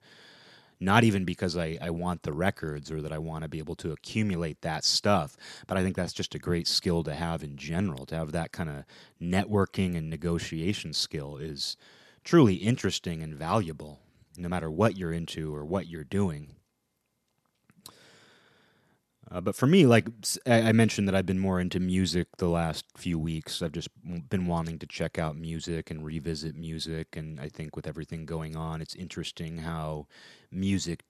not even because I, I want the records or that I want to be able to accumulate that stuff. But I think that's just a great skill to have in general. To have that kind of networking and negotiation skill is truly interesting and valuable, no matter what you're into or what you're doing. Uh, but for me like i mentioned that i've been more into music the last few weeks i've just been wanting to check out music and revisit music and i think with everything going on it's interesting how music